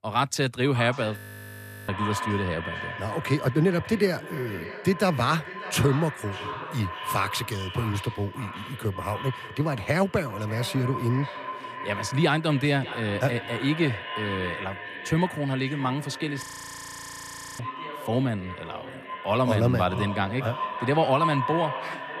og ret til at drive herbæret, der gider at styre det herrebadet der. Nå, okay. Og netop det netop der, øh, det der var, Tømmerkron i Faxegade på Østerbro i, i, i København. Ikke? Det var et herbær eller hvad siger du inden? Ja, altså, lige ejendommen der øh, ja. er, er ikke, øh, eller Tømmerkron har ligget mange forskellige steder, formanden, eller åldermanden var det dengang, ikke? Ja. Det er der, hvor Ollermann bor.